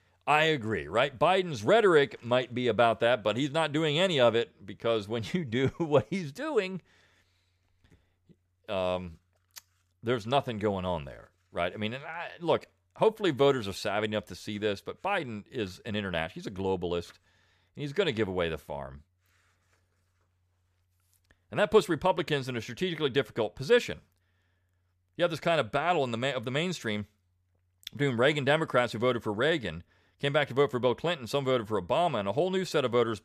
I agree, right? Biden's rhetoric might be about that, but he's not doing any of it because when you do what he's doing, um, there's nothing going on there, right? I mean, and I, look, hopefully voters are savvy enough to see this, but Biden is an international; he's a globalist, and he's going to give away the farm, and that puts Republicans in a strategically difficult position. You have this kind of battle in the of the mainstream between Reagan Democrats who voted for Reagan. Came back to vote for Bill Clinton, some voted for Obama, and a whole new set of voters